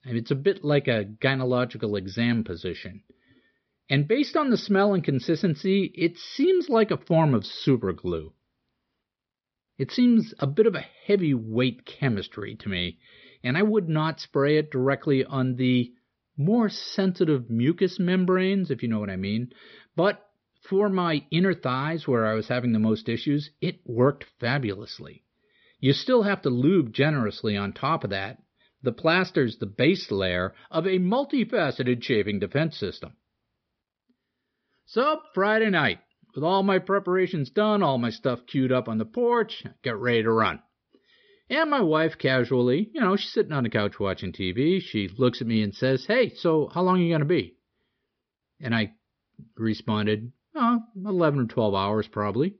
And it's a bit like a gynecological exam position. And based on the smell and consistency it seems like a form of super glue. It seems a bit of a heavy-weight chemistry to me and I would not spray it directly on the more sensitive mucous membranes if you know what I mean but for my inner thighs where I was having the most issues it worked fabulously you still have to lube generously on top of that the plasters the base layer of a multifaceted shaving defense system so Friday night with all my preparations done, all my stuff queued up on the porch, I get ready to run. And my wife casually, you know, she's sitting on the couch watching TV. She looks at me and says, Hey, so how long are you gonna be? And I responded, Uh, oh, eleven or twelve hours probably.